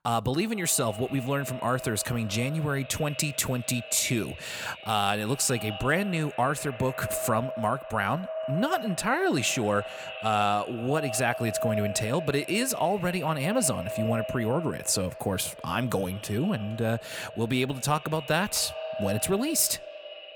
Uh, believe in yourself, what we've learned from arthur is coming january january 2022 uh and it looks like a brand new arthur book from mark brown not entirely sure uh what exactly it's going to entail but it is already on amazon if you want to pre-order it so of course i'm going to and uh, we'll be able to talk about that when it's released